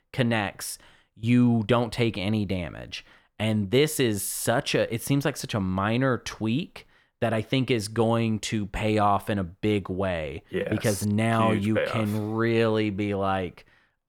connects you don't take any damage and this is such a it seems like such a minor tweak that i think is going to pay off in a big way yes. because now Huge you payoff. can really be like